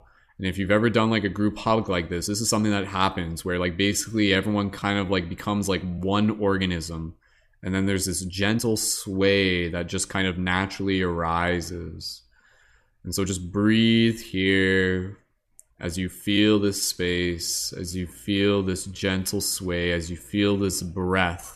And if you've ever done like a group hug like this, this is something that happens where like basically everyone kind of like becomes like one organism. And then there's this gentle sway that just kind of naturally arises. And so just breathe here. As you feel this space, as you feel this gentle sway, as you feel this breath